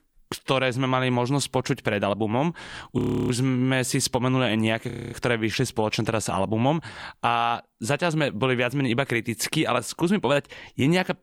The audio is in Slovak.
ktoré sme mali možnosť počuť pred albumom, už sme si spomenuli aj nejaké, ktoré vyšli spoločne teraz s albumom. A zatiaľ sme boli viac menej iba kritickí, ale skús mi povedať, je nejaká